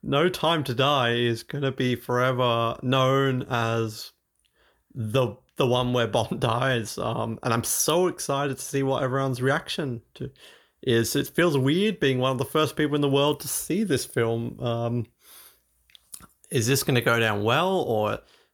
no time to die is gonna be forever known as the the one where Bond dies, um, and I'm so excited to see what everyone's reaction to is. It feels weird being one of the first people in the world to see this film. Um, is this gonna go down well, or